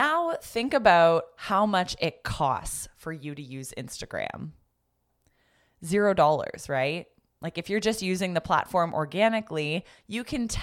think about how much it costs for you to use Instagram. Zero dollars, right? Like if you're just using the platform organically, you can